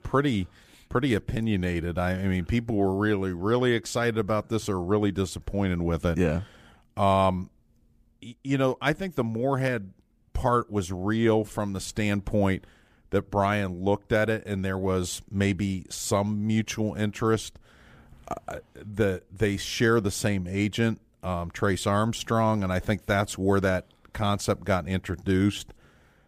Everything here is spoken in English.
pretty pretty opinionated. I mean, people were really really excited about this or really disappointed with it. Yeah. Um, you know, I think the Moorhead. Part was real from the standpoint that Brian looked at it, and there was maybe some mutual interest uh, that they share the same agent, um, Trace Armstrong, and I think that's where that concept got introduced.